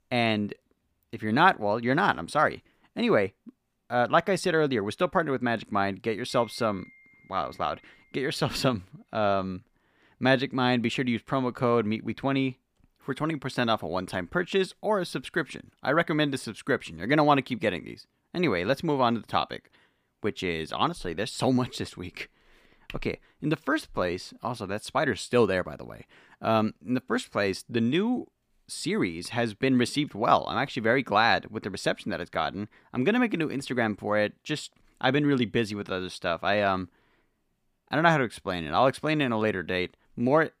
And if you're not, well, you're not, I'm sorry. Anyway, uh, like I said earlier, we're still partnered with Magic Mind. Get yourself some. Wow, that was loud. Get yourself some. Um, magic mind, be sure to use promo code meetweek20 for 20% off a one-time purchase or a subscription. i recommend a subscription. you're going to want to keep getting these. anyway, let's move on to the topic, which is honestly, there's so much this week. okay, in the first place, also that spider's still there, by the way. Um, in the first place, the new series has been received well. i'm actually very glad with the reception that it's gotten. i'm going to make a new instagram for it. just, i've been really busy with other stuff. i, um, I don't know how to explain it. i'll explain it in a later date. More